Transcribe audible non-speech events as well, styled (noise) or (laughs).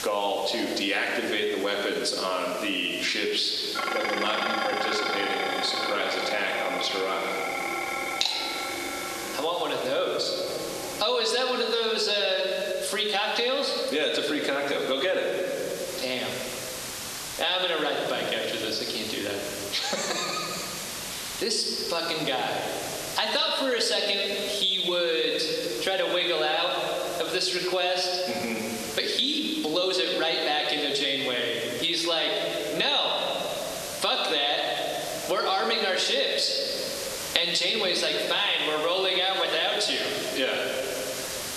Gaul to deactivate the weapons on the ships that will not be participating in the surprise attack on the Sarai. I want one of those. Oh, is that one of those uh, free cocktails? Yeah, it's a free cocktail. Go get it. Damn. I'm going to ride the bike after this. I can't do that. (laughs) (laughs) this fucking guy, I thought for a second he would try to wiggle out. Of this request, mm-hmm. but he blows it right back into Janeway. He's like, No, fuck that. We're arming our ships. And Janeway's like, Fine, we're rolling out without you. Yeah.